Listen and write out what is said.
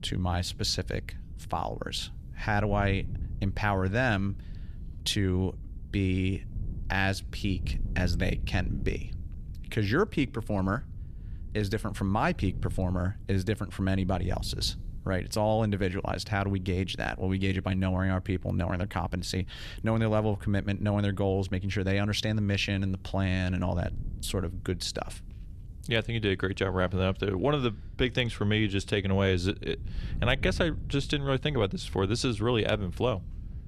to my specific followers how do i empower them to be as peak as they can be because your peak performer is different from my peak performer is different from anybody else's right it's all individualized how do we gauge that well we gauge it by knowing our people knowing their competency knowing their level of commitment knowing their goals making sure they understand the mission and the plan and all that sort of good stuff yeah i think you did a great job wrapping that up there one of the big things for me just taken away is it, and i guess i just didn't really think about this before this is really ebb and flow